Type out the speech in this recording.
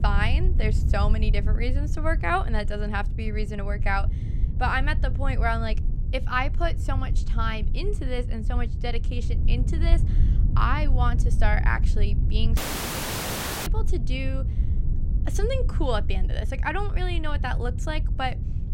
There's so many different reasons to work out, and that doesn't have to be a reason to work out. But I'm at the point where I'm like, if I put so much time into this and so much dedication into this, I want to start actually being able to do something cool at the end of this. Like, I don't really know what that looks like, but